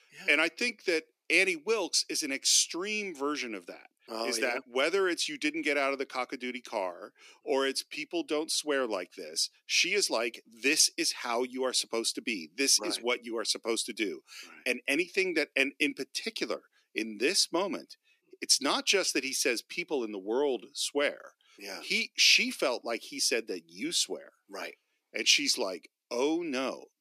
And I think that Annie Wilkes is an extreme version of that. Oh, is yeah. that whether it's you didn't get out of the duty car or it's people don't swear like this she is like this is how you are supposed to be this right. is what you are supposed to do right. and anything that and in particular in this moment it's not just that he says people in the world swear yeah he she felt like he said that you swear right and she's like oh no